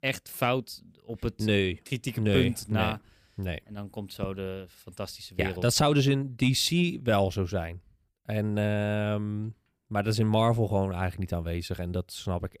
echt fout op het nee, kritieke punt. Nee, kritieke Nee. En dan komt zo de fantastische wereld. Ja, dat zou dus in DC wel zo zijn. En, um, maar dat is in Marvel gewoon eigenlijk niet aanwezig. En dat snap ik